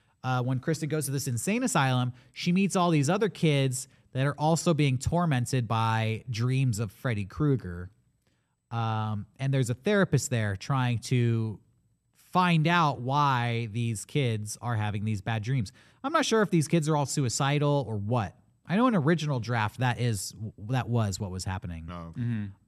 when Kristen goes to this insane asylum. She meets all these other kids that are also being tormented by dreams of Freddy Krueger, um, and there's a therapist there trying to find out why these kids are having these bad dreams i'm not sure if these kids are all suicidal or what i know an original draft that is that was what was happening